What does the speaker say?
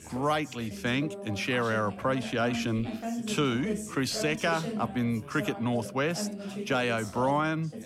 greatly thank and share our appreciation two, chris secker up in cricket northwest, jay o'brien,